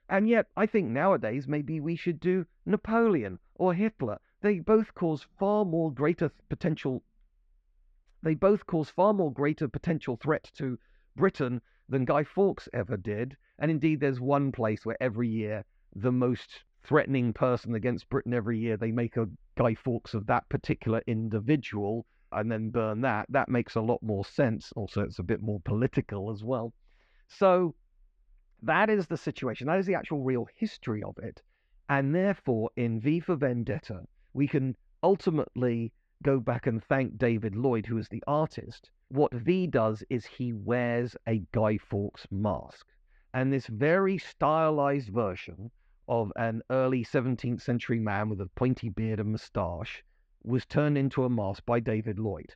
And yet, I think nowadays, maybe we should do Napoleon or Hitler. They both cause far more greater potential... They both cause far more greater potential threat to Britain than Guy Fawkes ever did. And indeed, there's one place where every year, the most threatening person against Britain every year, they make a Guy Fawkes of that particular individual... And then burn that, that makes a lot more sense. Also, it's a bit more political as well. So, that is the situation. That is the actual real history of it. And therefore, in V for Vendetta, we can ultimately go back and thank David Lloyd, who is the artist. What V does is he wears a Guy Fawkes mask. And this very stylized version of an early 17th century man with a pointy beard and moustache. Was turned into a mask by David Lloyd.